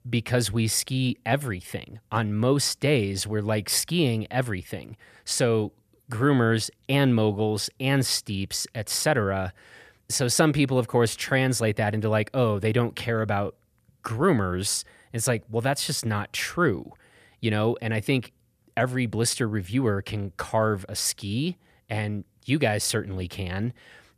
because we ski everything. On most days we're like skiing everything. So groomers and moguls and steeps, etc." So some people, of course, translate that into like, "Oh, they don't care about Groomers, it's like, well, that's just not true, you know. And I think every blister reviewer can carve a ski, and you guys certainly can.